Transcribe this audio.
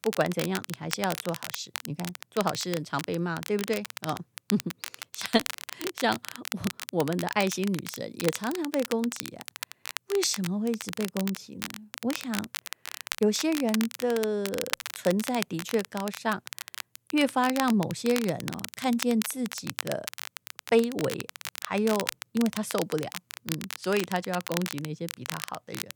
不管怎样，你还是要做好事。你看，做好事人常被骂，对不对？啊、哦，像像我我们的爱心女神也常常被攻击啊。为什么会一直被攻击呢？我想。有些人的存在的确高尚，越发让某些人哦看见自己的卑微，还有因为他受不了，嗯，所以他就要攻击那些比他好的人